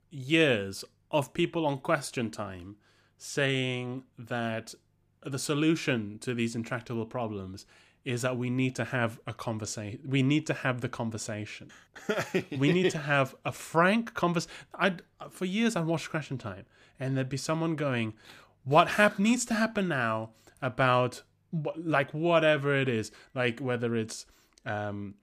years of people on question time saying that the solution to these intractable problems is that we need to have a conversation we need to have the conversation we need to have a frank conversation i for years i watched question time and there'd be someone going what hap- needs to happen now about wh- like whatever it is like whether it's um,